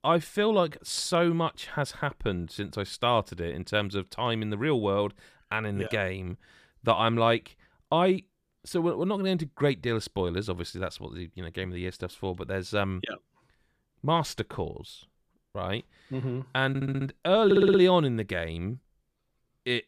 I feel like so much has happened since I started it in terms of time in the real world and in yeah. the game that I'm like. I so we're not going to into great deal of spoilers. Obviously, that's what the you know game of the year stuffs for. But there's um yeah. master cores, right? Mm-hmm. And early on in the game, it